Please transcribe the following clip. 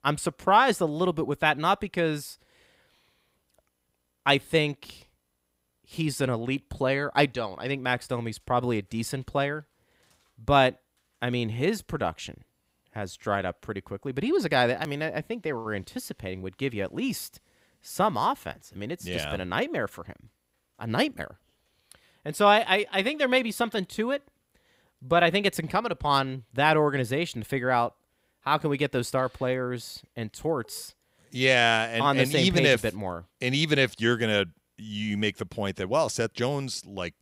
I'm surprised a little bit with that, not because I think... He's an elite player. I don't. I think Max Domi's probably a decent player, but I mean his production has dried up pretty quickly. But he was a guy that I mean I think they were anticipating would give you at least some offense. I mean it's yeah. just been a nightmare for him, a nightmare. And so I, I I think there may be something to it, but I think it's incumbent upon that organization to figure out how can we get those star players and Torts yeah and, on the and same even page if, a bit more. And even if you're gonna you make the point that well, Seth Jones